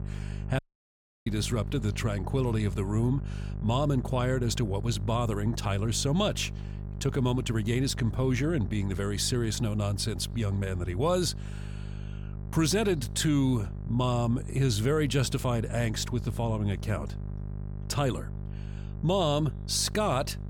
Having disrupted the tranquility of the room, Mom inquired as to what was bothering Tyler so much. He took a moment to regain his composure and, being the very serious, no nonsense young man that he was, presented to Mom his very justified angst with the following account Tyler, Mom, Scott,